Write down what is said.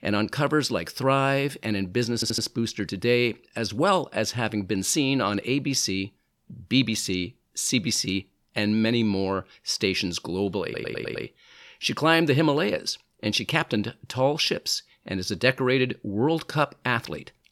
and on covers like Thrive and in Business Booster Today, as well as having been seen on ABC, BBC, CBC, and many more stations globally. She climbed the Himalayas. And she captained tall ships and is a decorated World Cup athlete.